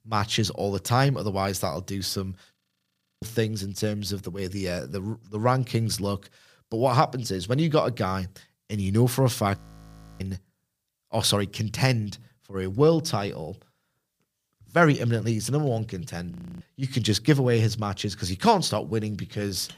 matches all the time. Otherwise, that'll do some suboptimal some things in terms of the way the, uh, the, the rankings look. But what happens is when you've got a guy and you know for a fact win, or oh, sorry, contend for a world title. Very imminently, he's the number one contender. You can just give away his matches because he can't stop winning because